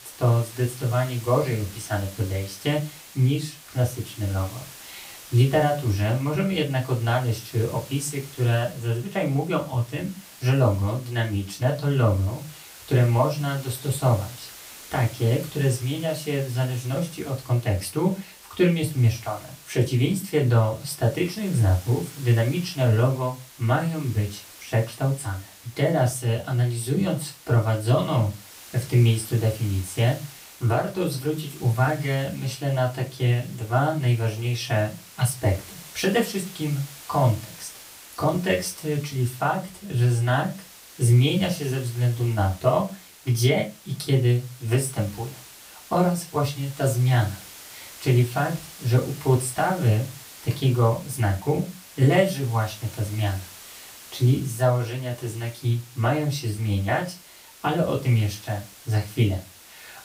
to zdecydowanie gorzej opisane podejście niż klasyczny logo. W literaturze możemy jednak odnaleźć opisy, które zazwyczaj mówią o tym, że logo dynamiczne to logo, które można dostosować. Takie, które zmienia się w zależności od kontekstu, w którym jest umieszczone. W przeciwieństwie do statycznych znaków, dynamiczne logo mają być przekształcane. Teraz analizując wprowadzoną w tym miejscu definicję, warto zwrócić uwagę, myślę, na takie dwa najważniejsze aspekty. Przede wszystkim kontekst. Kontekst, czyli fakt, że znak. Zmienia się ze względu na to, gdzie i kiedy występuje, oraz właśnie ta zmiana czyli fakt, że u podstawy takiego znaku leży właśnie ta zmiana czyli z założenia te znaki mają się zmieniać, ale o tym jeszcze za chwilę.